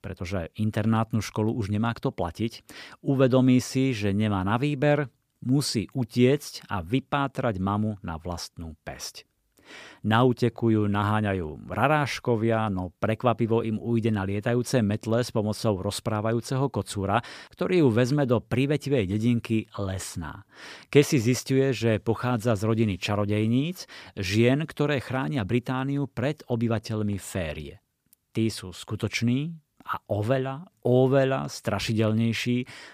pretože internátnu školu už nemá kto platiť, uvedomí si, že nemá na výber, musí utiecť a vypátrať mamu na vlastnú pesť. Nautekujú, naháňajú raráškovia, no prekvapivo im ujde na lietajúce metle s pomocou rozprávajúceho kocúra, ktorý ju vezme do privetivej dedinky Lesná. si zistuje, že pochádza z rodiny čarodejníc, žien, ktoré chránia Britániu pred obyvateľmi Férie. Tí sú skutoční a oveľa, oveľa strašidelnejší,